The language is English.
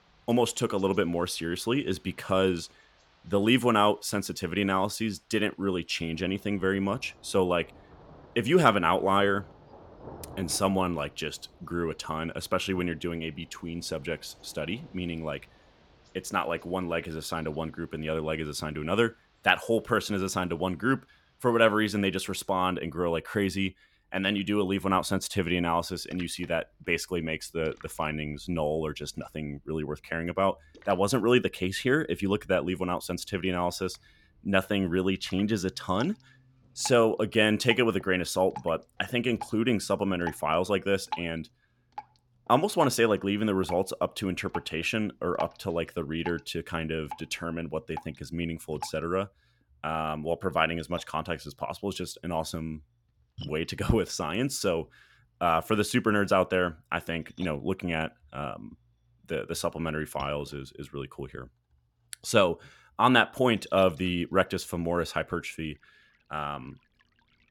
almost took a little bit more seriously, is because the leave one out sensitivity analyses didn't really change anything very much. So, like, if you have an outlier and someone like just grew a ton, especially when you're doing a between subjects study, meaning like it's not like one leg is assigned to one group and the other leg is assigned to another; that whole person is assigned to one group. For whatever reason, they just respond and grow like crazy, and then you do a leave-one-out sensitivity analysis, and you see that basically makes the the findings null or just nothing really worth caring about. That wasn't really the case here. If you look at that leave-one-out sensitivity analysis, nothing really changes a ton. So again, take it with a grain of salt. But I think including supplementary files like this, and I almost want to say like leaving the results up to interpretation or up to like the reader to kind of determine what they think is meaningful, etc. Um, while providing as much context as possible is just an awesome way to go with science so uh for the super nerds out there, I think you know looking at um the the supplementary files is is really cool here so on that point of the rectus femoris hypertrophy um